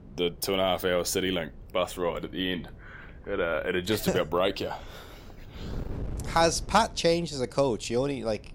the two and a half hour city link bus ride at the end it uh it just about break you has pat changed as a coach He only like